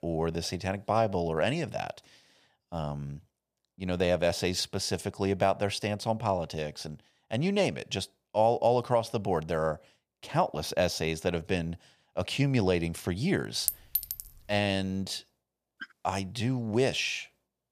or the Satanic Bible or any of that. Um, you know they have essays specifically about their stance on politics and and you name it just all, all across the board there are countless essays that have been accumulating for years and i do wish